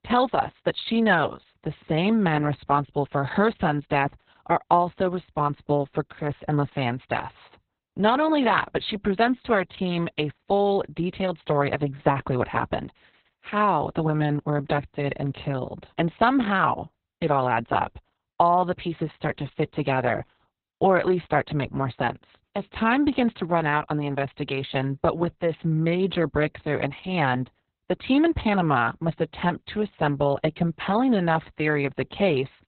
tells us that she knows the same men responsible for her son's death are also responsible for chris and lisanne's deaths not only that but she presents to our team a full detailed story of exactly what happened how the women were abducted and killed and somehow it all adds up all the pieces start to fit together, or at least start to make more sense. As time begins to run out on the investigation, but with this major breakthrough in hand, the team in Panama must attempt to assemble a compelling enough theory of the case